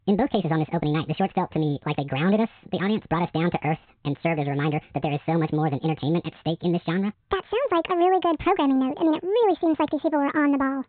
In both cases on this opening night, the shorts felt to me like they grounded us, the audience, brought us down to earth, and served as a reminder that there is so much more than entertainment at stake in this genre. That sounds like a really good programming note. I mean, it really seems like these people were on the ball.